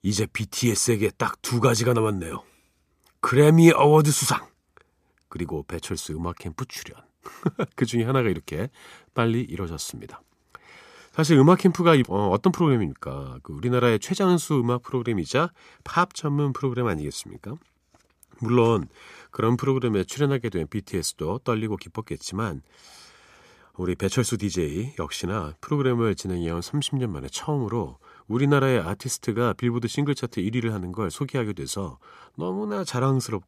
이제 BTS에게 딱두 가지가 남았네요. 그래미 어워드 수상 그리고 배철수 음악 캠프 출연 그 중에 하나가 이렇게 빨리 이뤄졌습니다. 사실 음악 캠프가 어떤 프로그램입니까? 우리나라의 최장수 음악 프로그램이자 팝 전문 프로그램 아니겠습니까? 물론 그런 프로그램에 출연하게 된 BTS도 떨리고 기뻤겠지만 우리 배철수 DJ 역시나 프로그램을 진행해온 30년 만에 처음으로 우리나라의 아티스트가 빌보드 싱글 차트 1위를 하는 걸 소개하게 돼서 너무나